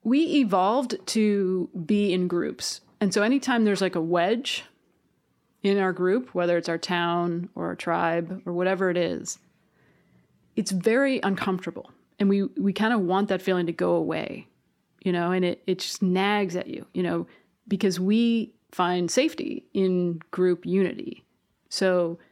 we evolved to be in groups and so anytime there's like a wedge in our group whether it's our town or our tribe or whatever it is it's very uncomfortable and we we kind of want that feeling to go away you know and it it just nags at you you know because we find safety in group unity so